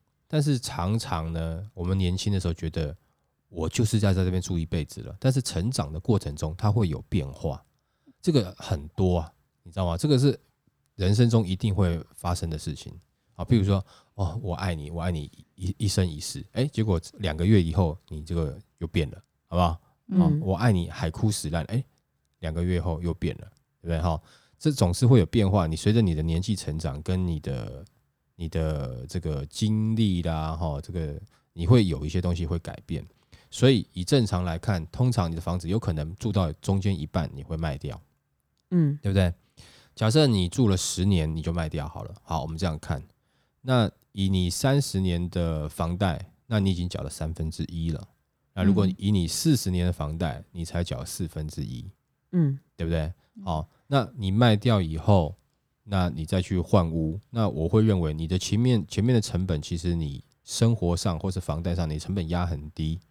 。但是常常呢，我们年轻的时候觉得我就是要在这边住一辈子了，但是成长的过程中，它会有变化，这个很多啊。你知道吗？这个是人生中一定会发生的事情啊。比如说，哦，我爱你，我爱你一一生一世。诶、欸，结果两个月以后，你这个又变了，好不好？嗯哦、我爱你還哭死，海枯石烂。诶，两个月后又变了，对不对？哈、哦，这总是会有变化。你随着你的年纪成长，跟你的你的这个经历啦，哈、哦，这个你会有一些东西会改变。所以，以正常来看，通常你的房子有可能住到中间一半，你会卖掉。嗯，对不对？假设你住了十年，你就卖掉好了。好，我们这样看，那以你三十年的房贷，那你已经缴了三分之一了。那如果以你四十年的房贷，你才缴四分之一，嗯,嗯，对不对？好，那你卖掉以后，那你再去换屋，那我会认为你的前面前面的成本，其实你生活上或是房贷上，你成本压很低